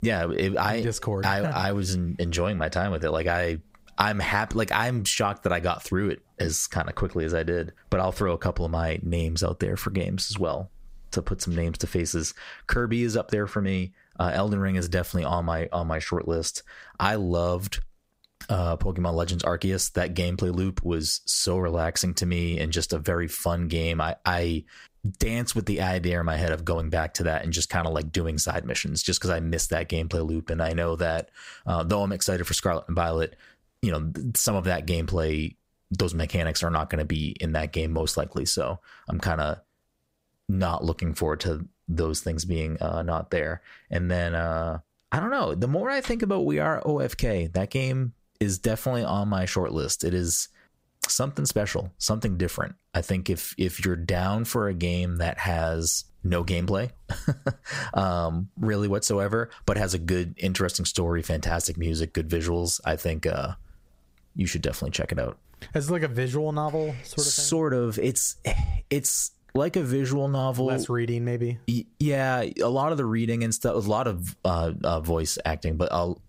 Yeah, it, I Discord. I I was enjoying my time with it. Like I I'm happy like I'm shocked that I got through it as kind of quickly as I did. But I'll throw a couple of my names out there for games as well. To put some names to faces. Kirby is up there for me. Uh, Elden Ring is definitely on my on my short list. I loved uh, Pokemon Legends Arceus. That gameplay loop was so relaxing to me and just a very fun game. I I dance with the idea in my head of going back to that and just kind of like doing side missions just cuz I miss that gameplay loop and I know that uh, though I'm excited for Scarlet and Violet, you know some of that gameplay those mechanics are not going to be in that game most likely so i'm kind of not looking forward to those things being uh, not there and then uh i don't know the more i think about we are ofk that game is definitely on my short list it is something special something different i think if if you're down for a game that has no gameplay um really whatsoever but has a good interesting story fantastic music good visuals i think uh you should definitely check it out. It's like a visual novel sort of, thing? sort of it's it's like a visual novel Less reading maybe yeah, a lot of the reading and stuff a lot of uh, uh voice acting, but a,